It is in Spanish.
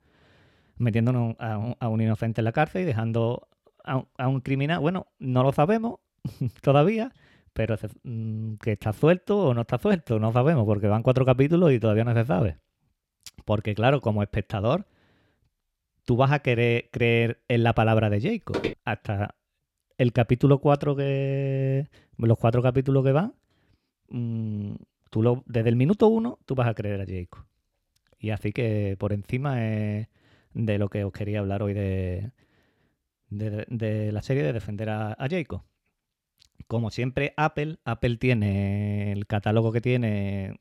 Metiéndonos a, a un inocente en la cárcel y dejando a un, a un criminal. Bueno, no lo sabemos todavía, pero se, mmm, que está suelto o no está suelto. No sabemos porque van cuatro capítulos y todavía no se sabe. Porque claro, como espectador, tú vas a querer creer en la palabra de Jacob. Hasta el capítulo cuatro que... Los cuatro capítulos que van... Mmm, Tú lo, desde el minuto uno, tú vas a creer a Jayco. Y así que por encima de lo que os quería hablar hoy de, de, de la serie de Defender a, a Jayko. Como siempre, Apple, Apple tiene. El catálogo que tiene